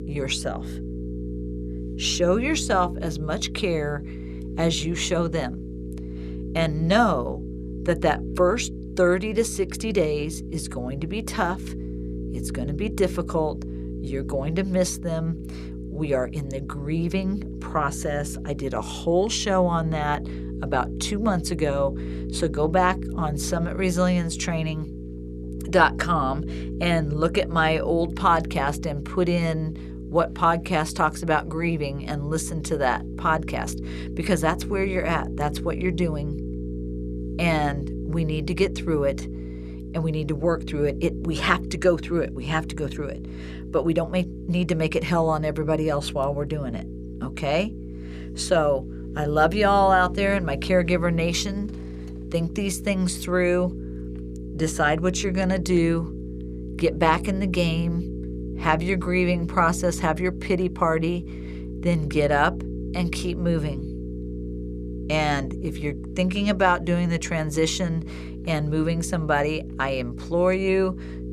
yourself? Show yourself as much care as you show them. And know that that first 30 to 60 days is going to be tough. It's going to be difficult. You're going to miss them. We are in the grieving process. I did a whole show on that about 2 months ago. So go back on summitresiliencetraining.com and look at my old podcast and put in what podcast talks about grieving and listen to that podcast because that's where you're at. That's what you're doing. And we need to get through it. And we need to work through it. it. We have to go through it. We have to go through it. But we don't make, need to make it hell on everybody else while we're doing it. Okay? So I love you all out there in my caregiver nation. Think these things through. Decide what you're gonna do. Get back in the game. Have your grieving process. Have your pity party. Then get up and keep moving. And if you're thinking about doing the transition and moving somebody, I implore you